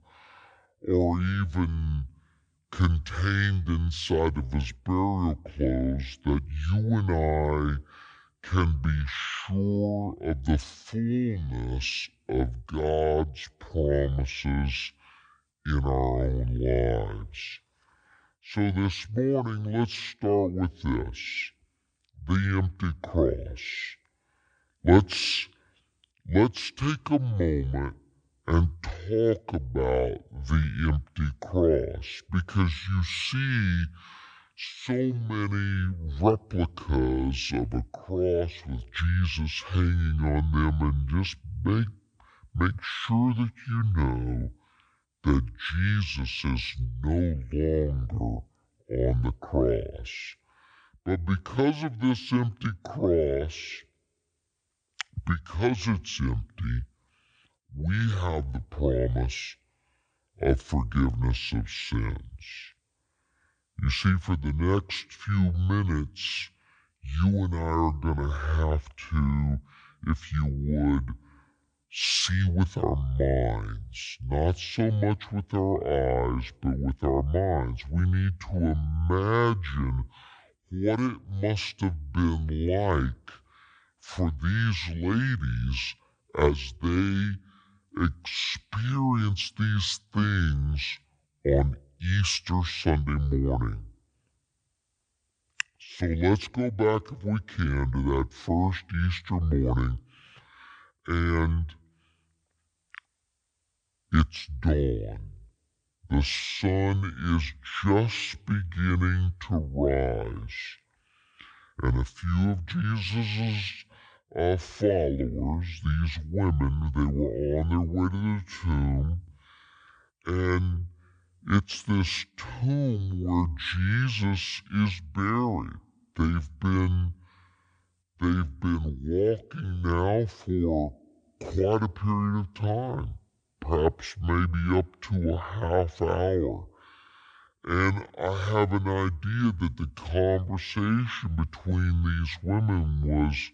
or even contained inside of his burial clothes that you and i can be sure of the fullness of god's promises in our own lives so, this morning, let's start with this the empty cross. Let's, let's take a moment and talk about the empty cross because you see so many replicas of a cross with Jesus hanging on them, and just make, make sure that you know that Jesus is no longer on the cross. But because of this empty cross, because it's empty, we have the promise of forgiveness of sins. You see, for the next few minutes, you and I are going to have to, if you would, see with our minds, not so much with our eyes, but with our minds. We need to imagine what it must have been like for these ladies as they experienced these things on Easter Sunday morning. So let's go back, if we can, to that first Easter morning, and it's dawn. The sun is just beginning to rise. And a few of Jesus' followers, these women, they were on their way to the tomb. And it's this tomb where Jesus is buried. They've been, they've been walking now for quite a period of time, perhaps maybe up to a half hour. And I have an idea that the conversation between these women was